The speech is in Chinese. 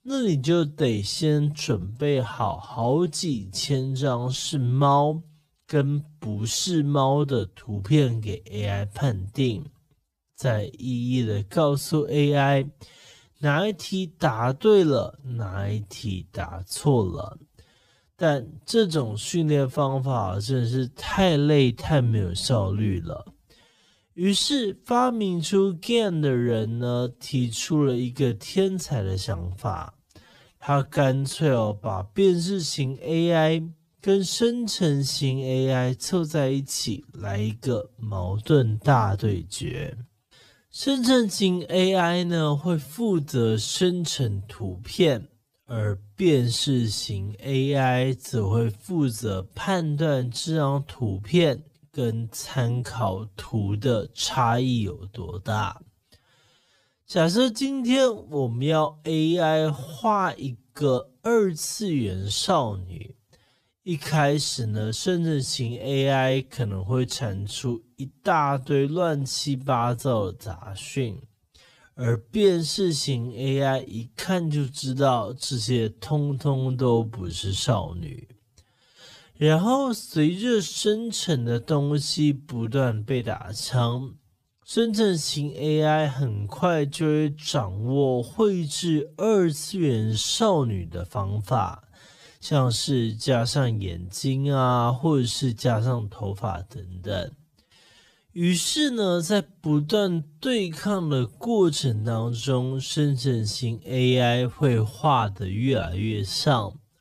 那你就得先准备好好几千张是猫跟不是猫的图片给 AI 判定，再一一的告诉 AI 哪一题答对了，哪一题答错了。但这种训练方法真是太累太没有效率了。于是发明出 GAN 的人呢，提出了一个天才的想法，他干脆哦把变式型 AI 跟生成型 AI 凑在一起来一个矛盾大对决。生成型 AI 呢会负责生成图片，而变式型 AI 则会负责判断这张图片跟参考图的差异有多大。假设今天我们要 AI 画一个二次元少女，一开始呢生成型 AI 可能会产出一大堆乱七八糟的杂讯，而变式型 AI 一看就知道这些通通都不是少女。然后，随着生成的东西不断被打枪，生成型 AI 很快就会掌握绘制二次元少女的方法，像是加上眼睛啊，或者是加上头发等等。于是呢，在不断对抗的过程当中，生成型 AI 会画得越来越像